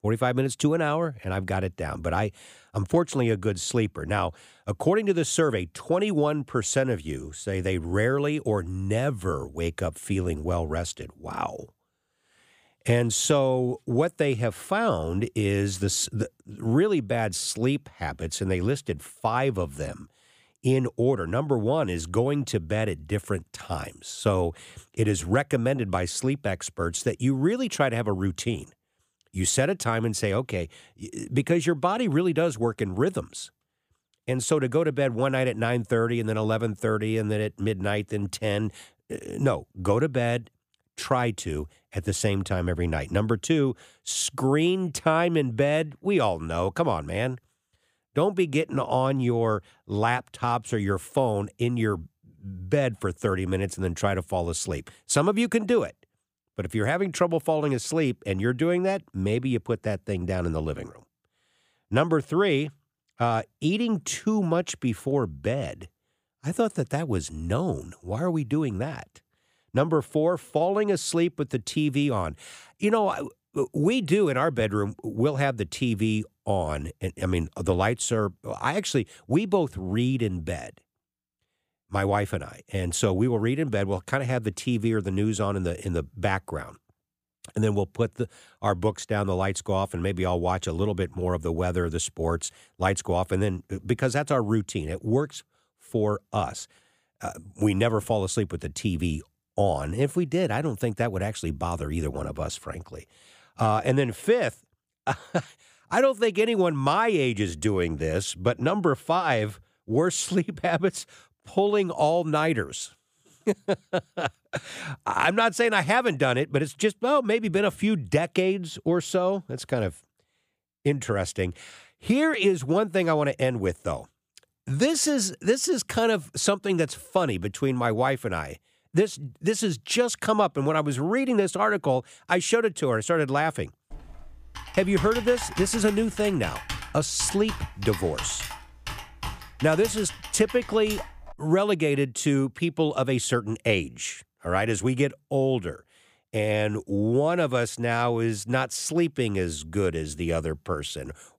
45 minutes to an hour and i've got it down but I, i'm fortunately a good sleeper now according to the survey 21% of you say they rarely or never wake up feeling well rested wow and so what they have found is the, the really bad sleep habits and they listed five of them in order number one is going to bed at different times so it is recommended by sleep experts that you really try to have a routine you set a time and say okay because your body really does work in rhythms and so to go to bed one night at 9.30 and then 11.30 and then at midnight then 10 no go to bed try to at the same time every night number two screen time in bed we all know come on man don't be getting on your laptops or your phone in your bed for 30 minutes and then try to fall asleep some of you can do it but if you're having trouble falling asleep and you're doing that, maybe you put that thing down in the living room. Number three, uh, eating too much before bed, I thought that that was known. Why are we doing that? Number four, falling asleep with the TV on. You know, we do in our bedroom, we'll have the TV on. and I mean, the lights are I actually, we both read in bed. My wife and I, and so we will read in bed. We'll kind of have the TV or the news on in the in the background, and then we'll put the, our books down. The lights go off, and maybe I'll watch a little bit more of the weather, the sports. Lights go off, and then because that's our routine, it works for us. Uh, we never fall asleep with the TV on. If we did, I don't think that would actually bother either one of us, frankly. Uh, and then fifth, I don't think anyone my age is doing this, but number five worse sleep habits pulling all nighters. I'm not saying I haven't done it, but it's just well maybe been a few decades or so. That's kind of interesting. Here is one thing I want to end with though. This is this is kind of something that's funny between my wife and I. This this has just come up and when I was reading this article, I showed it to her. I started laughing. Have you heard of this? This is a new thing now. A sleep divorce. Now this is typically Relegated to people of a certain age, all right, as we get older. And one of us now is not sleeping as good as the other person,